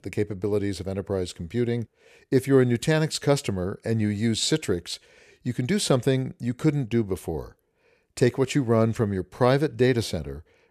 the capabilities of enterprise computing. If you're a Nutanix customer and you use Citrix, you can do something you couldn't do before take what you run from your private data center,